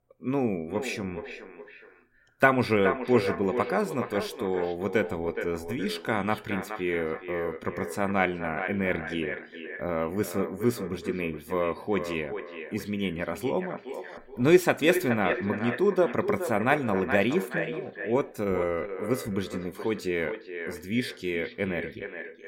Ну, в общем, там уже позже было показано то, что вот эта вот сдвижка, она, в принципе, пропорционально энергии, высв... высвобожденной в ходе изменения разлома. Ну и, соответственно, магнитуда пропорциональна логарифму от э, высвобожденной в ходе сдвижки энергии.